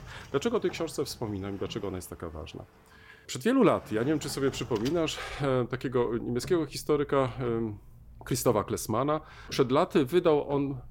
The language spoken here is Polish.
Dlaczego o tej książce wspominam i dlaczego ona jest taka ważna? Przed wielu lat, ja nie wiem, czy sobie przypominasz, takiego niemieckiego historyka, Krzysztofa Klesmana, przed laty wydał on